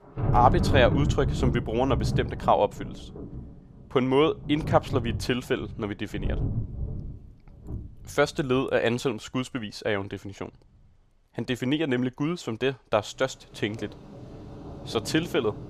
arbitrære udtryk, som vi bruger, når bestemte krav opfyldes. På en måde indkapsler vi et tilfælde, når vi definerer det. Første led af Anselms gudsbevis er jo en definition. Han definerer nemlig Gud som det, der er størst tænkeligt. Så tilfældet,